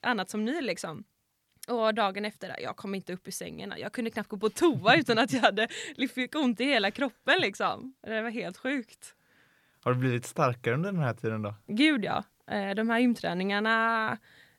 annat som ny liksom. Och dagen efter, där, jag kom inte upp i sängen. Jag kunde knappt gå på toa utan att jag hade, fick ont i hela kroppen liksom. Det var helt sjukt. Har du blivit starkare under den här tiden då? Gud ja. De här gymträningarna,